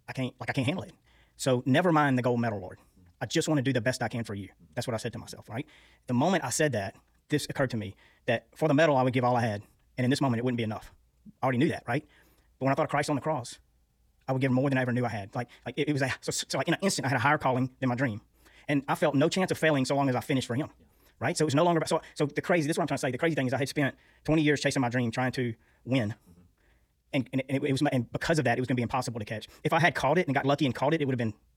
I can't like I can't handle it so never mind the gold medal Lord I just want to do the best I can for you that's what I said to myself right the moment I said that this occurred to me that for the medal I would give all I had. And in this moment, it wouldn't be enough. I already knew that, right? But when I thought of Christ on the cross, I would give more than I ever knew I had. Like, like it, it was a, so, so like in an instant, I had a higher calling than my dream. And I felt no chance of failing so long as I finished for him. Yeah. right? So it was no longer about so, so the crazy, this is what I'm trying to say, the crazy thing is I had spent 20 years chasing my dream, trying to win. And, and it, and it, it was my, and because of that it was going to be impossible to catch. If I had caught it and got lucky and caught it, it would have been